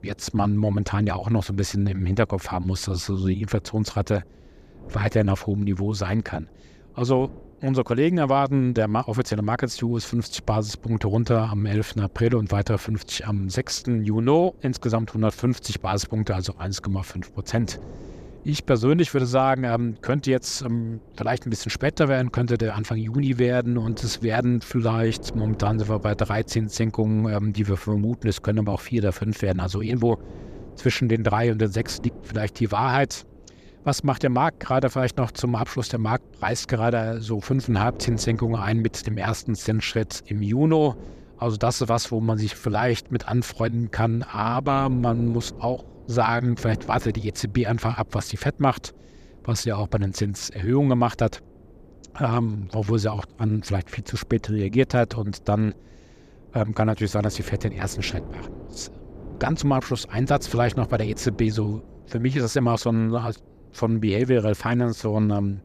jetzt man momentan ja auch noch so ein bisschen im Hinterkopf haben muss, dass also die Inflationsrate weiterhin auf hohem Niveau sein kann. Also, Unsere Kollegen erwarten, der offizielle Marketsview ist 50 Basispunkte runter am 11. April und weiter 50 am 6. Juni. Insgesamt 150 Basispunkte, also 1,5 Prozent. Ich persönlich würde sagen, könnte jetzt vielleicht ein bisschen später werden, könnte der Anfang Juni werden und es werden vielleicht, momentan sind wir bei 13 Senkungen, die wir vermuten, es können aber auch vier oder fünf werden. Also irgendwo zwischen den drei und den sechs liegt vielleicht die Wahrheit. Was macht der Markt gerade vielleicht noch zum Abschluss? Der Markt reißt gerade so 5,5 Zinssenkungen ein mit dem ersten Zinsschritt im Juni. Also das ist was, wo man sich vielleicht mit anfreunden kann. Aber man muss auch sagen, vielleicht wartet die EZB einfach ab, was die FED macht, was sie auch bei den Zinserhöhungen gemacht hat, obwohl sie auch an vielleicht viel zu spät reagiert hat. Und dann kann natürlich sein, dass die FED den ersten Schritt machen muss. Ganz zum Abschluss Einsatz, vielleicht noch bei der EZB. So Für mich ist das immer so ein... Von Behavioral Finance so ein ähm,